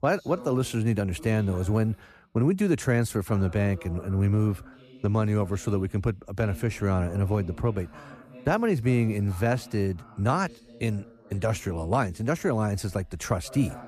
what the listeners need to understand though is when when we do the transfer from the bank and, and we move the money over so that we can put a beneficiary on it and avoid the probate that money is being invested not in Industrial Alliance. Industrial Alliance is like the trustee.